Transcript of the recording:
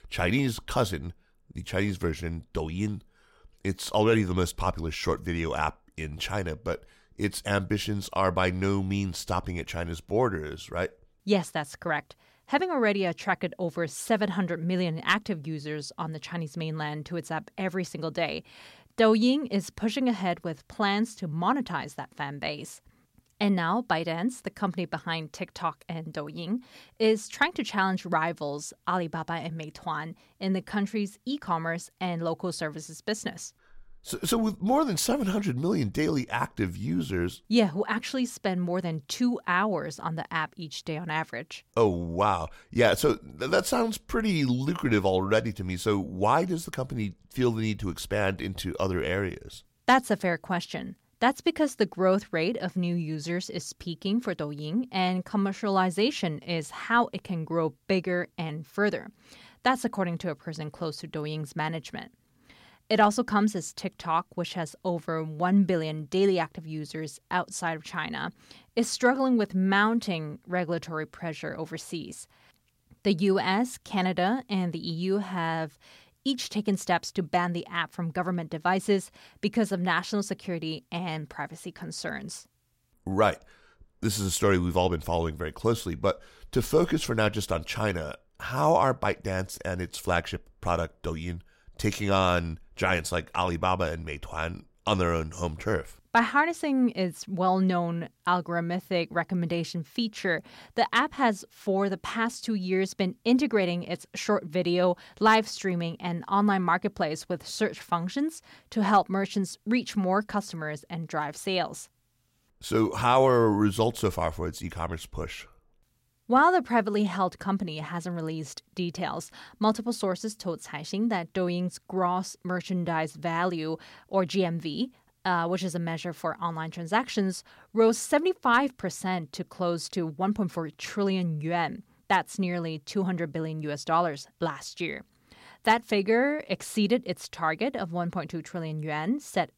Chinese cousin the Chinese version Douyin. It's already the most popular short video app in China but its ambitions are by no means stopping at China's borders, right? Yes, that's correct. Having already attracted over 700 million active users on the Chinese mainland to its app every single day, Douyin is pushing ahead with plans to monetize that fan base. And now, ByteDance, the company behind TikTok and Douyin, is trying to challenge rivals Alibaba and Meituan in the country's e-commerce and local services business. So, so with more than seven hundred million daily active users, yeah, who actually spend more than two hours on the app each day on average. Oh wow, yeah. So th- that sounds pretty lucrative already to me. So why does the company feel the need to expand into other areas? That's a fair question. That's because the growth rate of new users is peaking for Douyin and commercialization is how it can grow bigger and further. That's according to a person close to Douyin's management. It also comes as TikTok, which has over 1 billion daily active users outside of China, is struggling with mounting regulatory pressure overseas. The US, Canada, and the EU have each taken steps to ban the app from government devices because of national security and privacy concerns. Right. This is a story we've all been following very closely. But to focus for now just on China, how are ByteDance and its flagship product, Doyin, taking on giants like Alibaba and Meituan? On their own home turf. By harnessing its well known algorithmic recommendation feature, the app has, for the past two years, been integrating its short video, live streaming, and online marketplace with search functions to help merchants reach more customers and drive sales. So, how are results so far for its e commerce push? While the privately held company hasn't released details, multiple sources told Xinhua that Douyin's Gross Merchandise Value, or GMV, uh, which is a measure for online transactions, rose 75% to close to 1.4 trillion yuan. That's nearly 200 billion U.S. dollars last year. That figure exceeded its target of 1.2 trillion yuan set